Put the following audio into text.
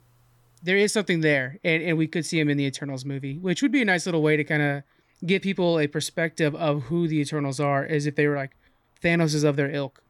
there is something there, and, and we could see him in the Eternals movie, which would be a nice little way to kind of give people a perspective of who the Eternals are, as if they were like Thanos is of their ilk.